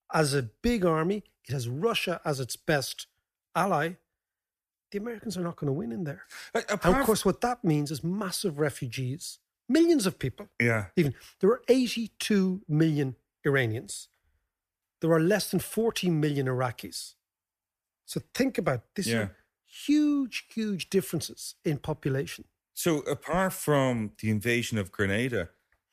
As a big army, it has Russia as its best ally. The Americans are not going to win in there. Uh, and of course, th- what that means is massive refugees, millions of people. Yeah. Even there are 82 million Iranians. There are less than 40 million Iraqis. So think about this yeah. huge, huge differences in population. So apart from the invasion of Grenada,